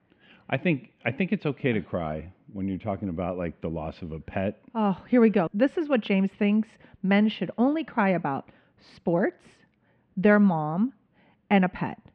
I think I think it's okay to cry when you're talking about like the loss of a pet. Oh, here we go. This is what James thinks men should only cry about sports, their mom, and a pet.